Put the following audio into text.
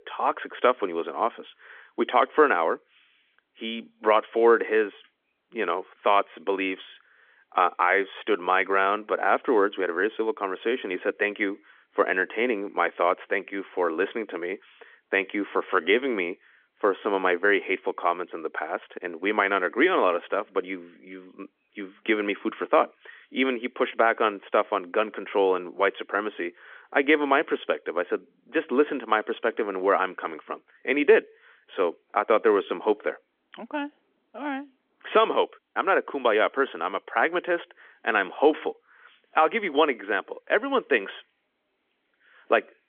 toxic stuff when he was in office. We talked for an hour. He brought forward his you know thoughts beliefs uh, I stood my ground but afterwards we had a very civil conversation he said thank you for entertaining my thoughts thank you for listening to me thank you for forgiving me for some of my very hateful comments in the past and we might not agree on a lot of stuff but you you've you've given me food for thought even he pushed back on stuff on gun control and white supremacy I gave him my perspective I said just listen to my perspective and where I'm coming from and he did so I thought there was some hope there okay all right some hope. I'm not a kumbaya person. I'm a pragmatist and I'm hopeful. I'll give you one example. Everyone thinks like